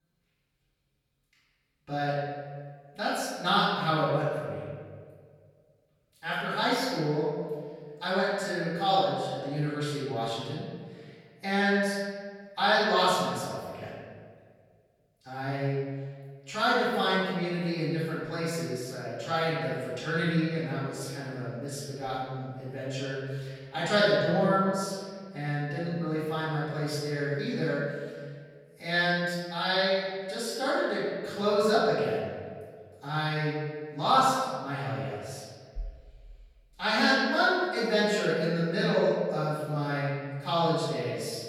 but that's not how it went for me after high school, I went to college at the University of Washington and I lost myself again. I tried to find community in different places. I tried the fraternity and that was kind of a misbegotten adventure. I tried the dorms and didn't really find my place there either. And I just started to close up again. I lost my hell yes. I had one adventure in the middle of my college days